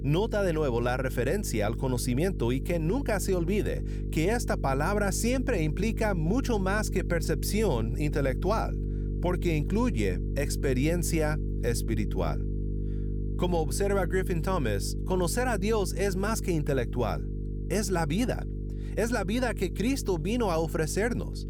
Nota de nuevo la referencia al conocimiento y que nunca se olvide que esta palabra siempre implica mucho más que percepción intelectual, porque incluye experiencia espiritual. Como observa Griffin Thomas, conocer a Dios es más que intelectual, es la vida, es la vida que Cristo vino a ofrecernos.